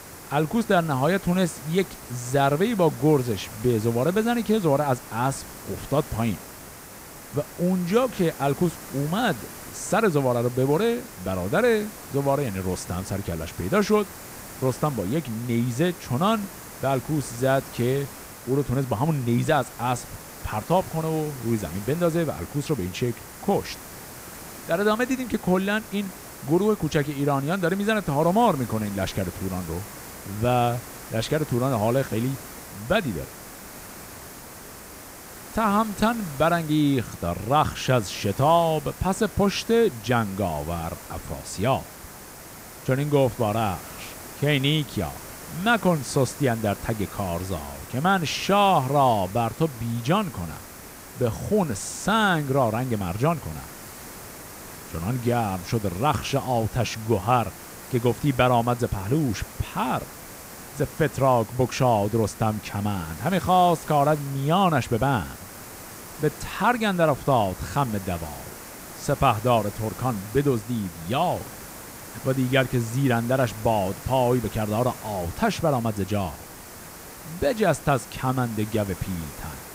الکوس در نهایت تونست یک ضربه با گرزش به زواره بزنه که زواره از اسب افتاد پایین و اونجا که الکوس اومد سر زواره رو ببره برادر زواره یعنی رستم سر کلش پیدا شد رستم با یک نیزه چنان بالکوس زد که او رو تونست با همون نیزه از اسب پرتاب کنه و روی زمین بندازه و الکوس رو به این شکل کشت در ادامه دیدیم که کلا این گروه کوچک ایرانیان داره میزنه تهارمار میکنه این لشکر توران رو و لشکر توران حال خیلی بدی داره تهمتن برانگیخت رخش از شتاب پس پشت جنگاور افراسیاب چون این گفت با رخش که نیک یار مکن سستین در تگ کارزار که من شاه را بر تو بیجان کنم به خون سنگ را رنگ مرجان کنم چنان گرم شد رخش آتش گوهر که گفتی برآمد ز پهلوش پر ز فتراک بکشاد رستم کمند همی خواست کارد میانش ببند به در افتاد خم دوال سپهدار ترکان بدزدید یال و دیگر که زیر اندرش باد پای به کردار آتش برآمد ز جای بجست از کمند گوه پیل تن